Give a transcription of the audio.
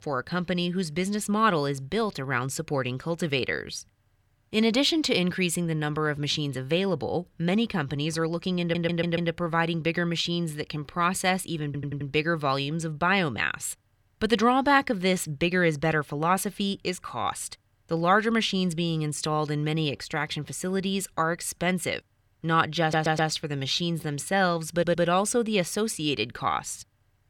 for a company whose business model is built around supporting cultivators. In addition to increasing the number of machines available, many companies are looking into providing bigger machines that can process even bigger volumes of biomass. But the drawback of this bigger is better philosophy is cost. The larger machines being installed in many extraction facilities are expensive, not just for the machines themselves, but also the associated costs.